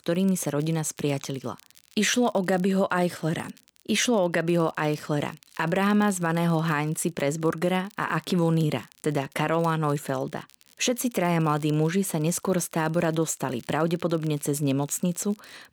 sa rodina spriatelila. Išlo o Gabiho Eichlera. Išlo o Gabiho Eichlera, Abrahama zvaného Hainci Presburgera a Akivoníra, teda Karola Neufelda. Všetci traja mladí muži sa neskôr z tábora dostali pravdepodobne cez nemocnicu,